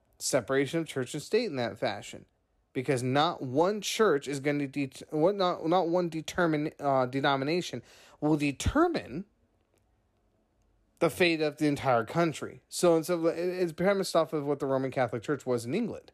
Separation of church and state in that fashion. Because not one church is going to, de- not, not one determine, uh, denomination will determine the fate of the entire country. So, so it's premised off of what the Roman Catholic Church was in England,